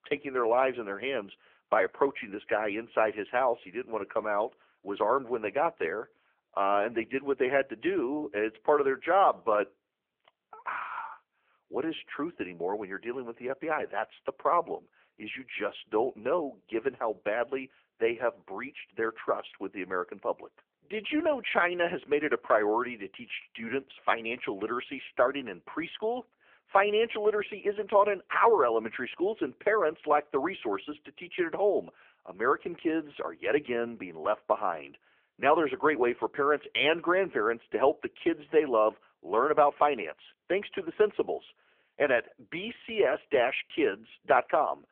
taking their lives in their hands by approaching this guy inside his house. He didn't want to come out. Was armed when they got there, uh, and they did what they had to do. It's part of their job. But. Uh, what is truth anymore when you're dealing with the FBI? That's the problem is you just don't know given how badly they have breached their trust with the American public. Did you know China has made it a priority to teach students financial literacy starting in preschool? Financial literacy isn't taught in our elementary schools and parents lack the resources to teach it at home. American kids are yet again being left behind. Now there's a great way for parents and grandparents to help the kids they love learn about finance, thanks to The Sensibles. And at bcs-kids.com,